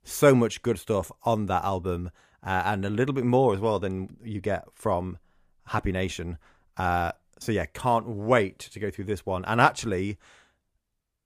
so much good stuff on that album uh, and a little bit more as well than you get from happy nation uh so yeah can't wait to go through this one and actually